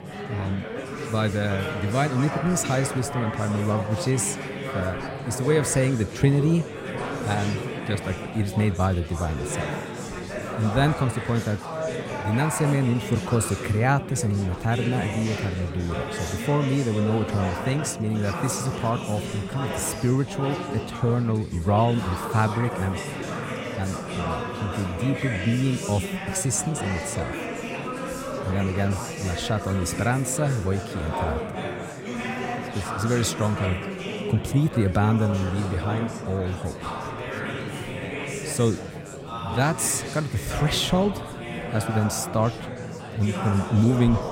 um, by the divine omnipotence, highest wisdom and primal love, which is the it's a way of saying the trinity, and just like the, it is made by the divine itself. and then comes the point that dinanzi me nun fur eterno creates, so before me there were no eternal things, meaning that this is a part of the kind of the spiritual, eternal realm and fabric and, and uh, kind of the deeper being of existence in itself. And then again, lasciate ogni speranza, voi ch'i entrate. So it's, it's a very strong kind of completely abandon and leave behind all hope. So that's kind of the threshold as we then start and kind of moving